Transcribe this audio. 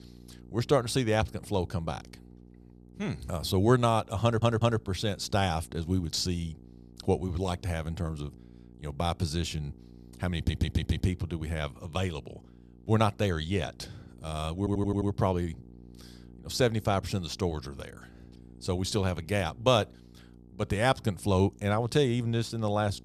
we're starting to see the applicant flow come back. Hmm. Uh, so we're not 100% staffed as we would see what we would like to have in terms of, you know, by position, how many people do we have available? We're not there yet. Uh, we're probably you know, 75% of the stores are there. So we still have a gap. But but the applicant flow and I will tell you even this in the last